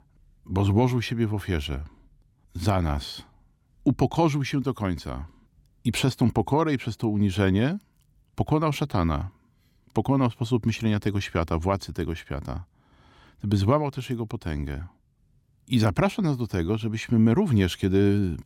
bo złożył siebie w ofierze za nas, upokorzył się do końca. I przez tą pokorę i przez to uniżenie pokonał Szatana, pokonał sposób myślenia tego świata, władcy tego świata by złamał też Jego potęgę. I zaprasza nas do tego, żebyśmy my również, kiedy